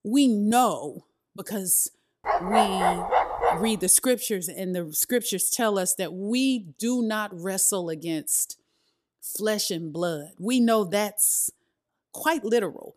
we know because we read the scriptures, and the scriptures tell us that we do not wrestle against flesh and blood. We know that's quite literal